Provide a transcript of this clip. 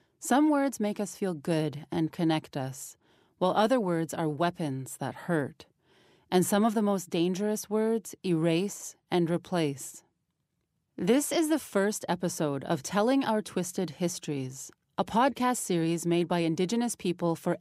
Some words make us feel good and connect us, while other words are weapons that hurt. And some of the most dangerous words erase and replace. This is the first episode of Telling Our Twisted Histories, a podcast series made by Indigenous people for